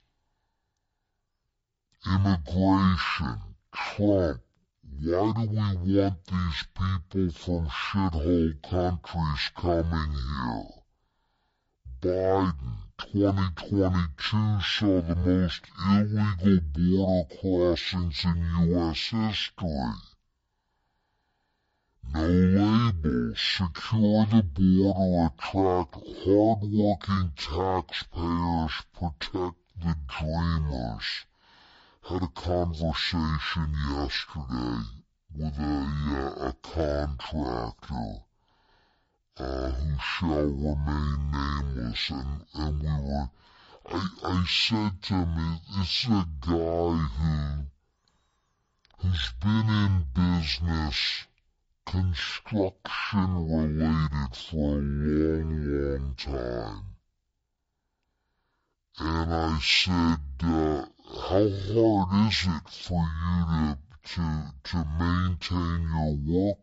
Immigration. Trump. Why do we want these people from shithole countries coming here? Biden. 2022 saw the most illegal border crossings in U.S. history. No label. Secure the border. Attract hardworking taxpayers. Protect the dreamers. Had a conversation yesterday with a a contractor uh, who shall remain nameless, and, and we were. I, I said to him, "This is a guy who who's been in business construction related for a long, long time." And I said, uh, "How hard is it for you to to to maintain your